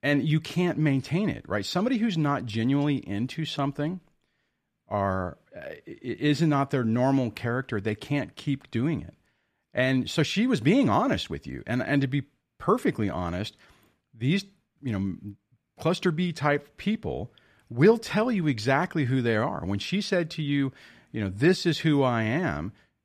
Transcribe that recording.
and you can't maintain it right somebody who's not genuinely into something are is' not their normal character they can't keep doing it and so she was being honest with you and, and to be perfectly honest these you know, cluster b type people will tell you exactly who they are when she said to you you know this is who i am